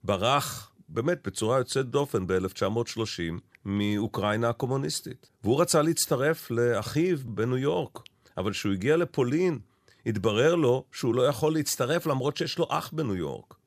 ברח, באמת בצורה יוצאת דופן ב-1930, מאוקראינה הקומוניסטית. והוא רצה להצטרף לאחיו בניו יורק, אבל כשהוא הגיע לפולין, התברר לו שהוא לא יכול להצטרף למרות שיש לו אח בניו יורק.